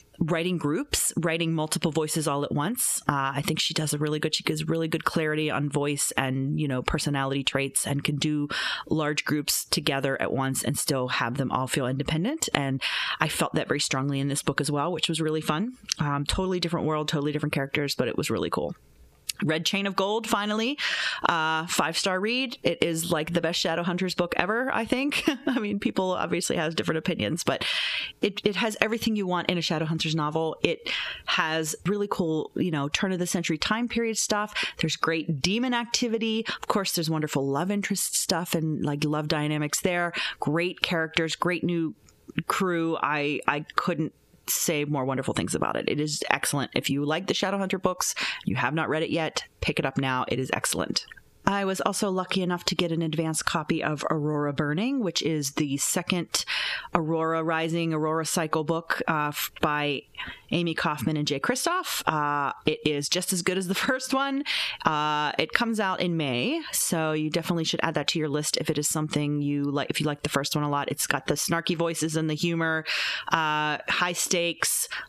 Writing groups, writing multiple voices all at once. Uh, I think she does a really good. She gives really good clarity on voice and you know personality traits, and can do large groups together at once and still have them all feel independent. And I felt that very strongly in this book as well, which was really fun. Um, totally different world, totally different characters, but it was really cool. Red Chain of Gold, finally, uh, five star read. It is like the best Shadowhunters book ever. I think. I mean, people obviously has different opinions, but. It, it has everything you want in a Shadowhunters novel. It has really cool, you know, turn of the century time period stuff. There's great demon activity. Of course, there's wonderful love interest stuff and like love dynamics there. Great characters, great new crew. I I couldn't say more wonderful things about it. It is excellent. If you like the Shadowhunter books, you have not read it yet, pick it up now. It is excellent. I was also lucky enough to get an advanced copy of Aurora Burning, which is the second aurora rising aurora cycle book uh, by amy kaufman and jay kristoff uh it is just as good as the first one uh it comes out in may so you definitely should add that to your list if it is something you like if you like the first one a lot it's got the snarky voices and the humor uh high stakes